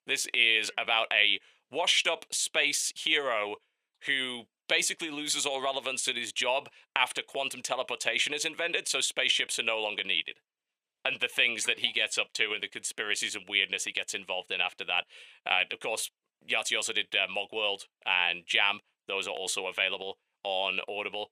This is about a washed up space hero who basically loses all relevance at his job after quantum teleportation is invented, so spaceships are no longer needed. And the things that he gets up to and the conspiracies and weirdness he gets involved in after that. Uh, of course, Yachty also did uh, Mog World and Jam. Those are also available on Audible.